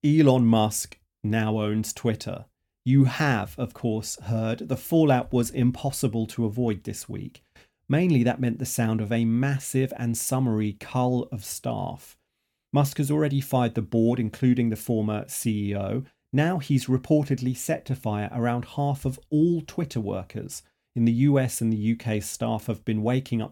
Elon Musk now owns Twitter. You have of course heard the fallout was impossible to avoid this week. Mainly that meant the sound of a massive and summary cull of staff. Musk has already fired the board including the former CEO. Now he's reportedly set to fire around half of all Twitter workers. In the US and the UK staff have been waking